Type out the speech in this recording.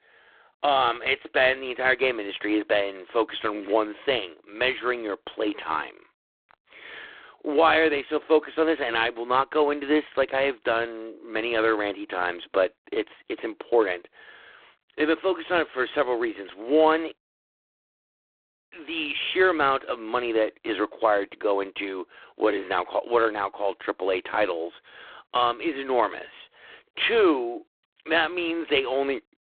um, it's been the entire game industry has been focused on one thing: measuring your playtime. Why are they so focused on this? And I will not go into this like I have done many other ranty times, but it's it's important. They've been focused on it for several reasons. One, the sheer amount of money that is required to go into what is now called what are now called AAA titles um, is enormous. Two, that means they only